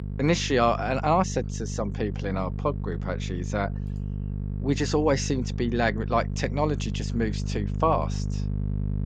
initially, and I said to some people in our pod group, actually, is that we just always seem to be lagging, like, technology just moves too fast.